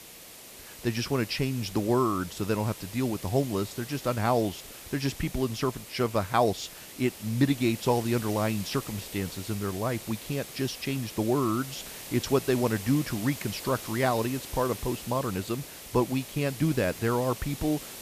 They just want to change the word so they don't have to deal with the homeless. They're just unhoused. They're just people in search of a house. It mitigates all the underlying circumstances in their life. We can't just change the words. It's what they want to do to reconstruct reality. It's part of postmodernism, but we can't do that. There are people